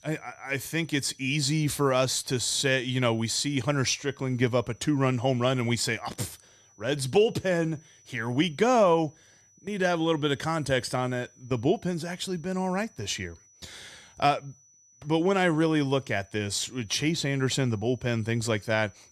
I, I think it's easy for us to say, you know, we see Hunter Strickland give up a two-run home run, and we say, oh, pff, Reds bullpen, here we go. Need to have a little bit of context on it. The bullpen's actually been all right this year, uh, but when I really look at this, with Chase Anderson, the bullpen, things like that,